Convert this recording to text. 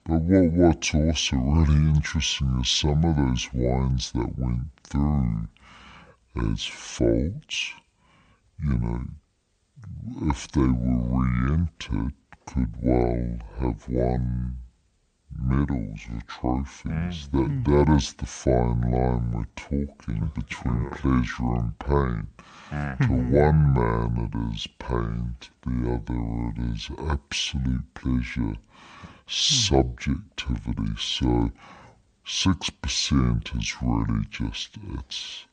But what what's also really interesting is some of those wines that went through as faults. You know, if they were re-entered, could well have won. Medals or trophies—that—that mm. that is the fine line we're talking between yeah. pleasure and pain. Mm. To one man, it is pain; to the other, it is absolute pleasure. Mm. Subjectivity. So, six percent is really just—it's—it's